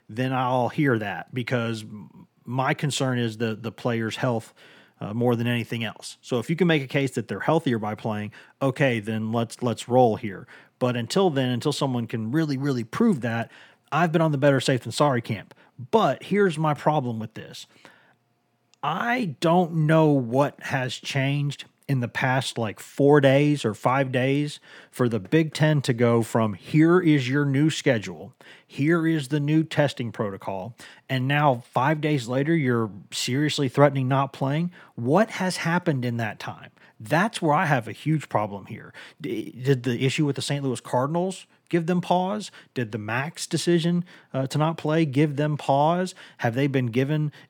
then I'll hear that because my concern is the the players' health uh, more than anything else. So if you can make a case that they're healthier by playing, okay, then let's let's roll here. But until then, until someone can really really prove that, I've been on the better safe than sorry camp. But here's my problem with this. I don't know what has changed in the past like four days or five days for the Big Ten to go from here is your new schedule, here is the new testing protocol, and now five days later you're seriously threatening not playing. What has happened in that time? That's where I have a huge problem here. Did the issue with the St. Louis Cardinals? give them pause did the max decision uh, to not play give them pause have they been given